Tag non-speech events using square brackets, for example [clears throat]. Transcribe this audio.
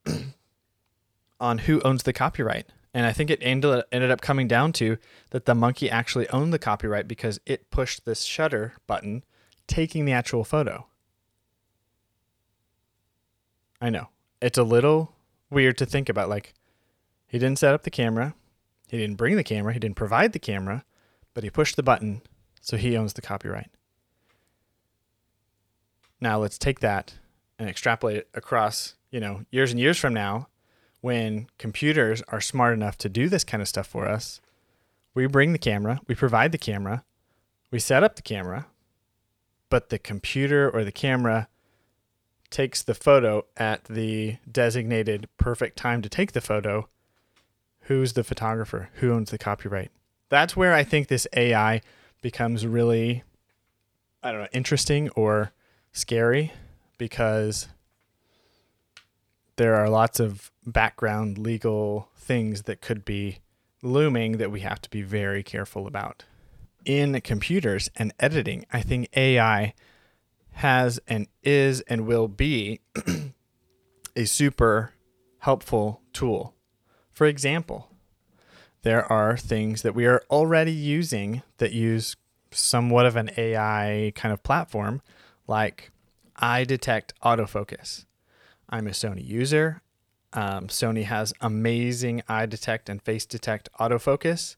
[clears throat] on who owns the copyright, and I think it ended up coming down to that the monkey actually owned the copyright because it pushed this shutter button taking the actual photo. I know it's a little weird to think about like he didn't set up the camera he didn't bring the camera he didn't provide the camera but he pushed the button so he owns the copyright now let's take that and extrapolate it across you know years and years from now when computers are smart enough to do this kind of stuff for us we bring the camera we provide the camera we set up the camera but the computer or the camera Takes the photo at the designated perfect time to take the photo. Who's the photographer? Who owns the copyright? That's where I think this AI becomes really, I don't know, interesting or scary because there are lots of background legal things that could be looming that we have to be very careful about. In computers and editing, I think AI. Has and is and will be [clears throat] a super helpful tool. For example, there are things that we are already using that use somewhat of an AI kind of platform, like eye detect autofocus. I'm a Sony user, um, Sony has amazing eye detect and face detect autofocus.